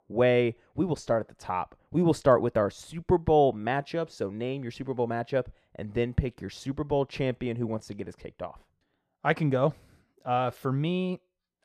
way. We will start at the top. We will start with our Super Bowl matchup. So name your Super Bowl matchup and then pick your Super Bowl champion who wants to get us kicked off. I can go. Uh, for me,